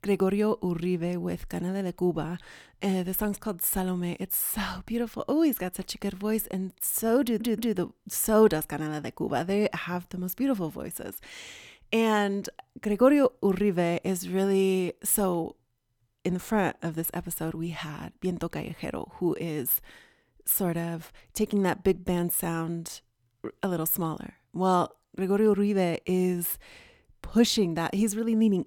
Gregorio Uribe with Canela de Cuba. Uh, the song's called Salome. It's so beautiful. Oh, he's got such a good voice and so do the so does Canela de Cuba. They have the most beautiful voices. And Gregorio Uribe is really so in the front of this episode we had Viento Callejero, who is sort of taking that big band sound a little smaller. Well, Gregorio Uribe is pushing that he's really leaning